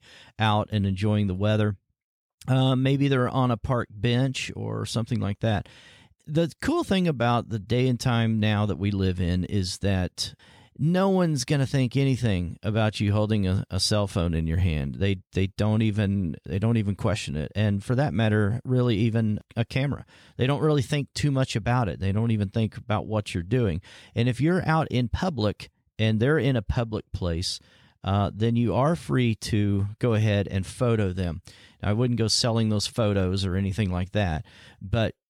out and enjoying the weather. Uh, maybe they're on a park bench or something like that. The cool thing about the day and time now that we live in is that. No one's going to think anything about you holding a, a cell phone in your hand. They they don't even they don't even question it. And for that matter, really even a camera. They don't really think too much about it. They don't even think about what you're doing. And if you're out in public and they're in a public place, uh, then you are free to go ahead and photo them. Now, I wouldn't go selling those photos or anything like that, but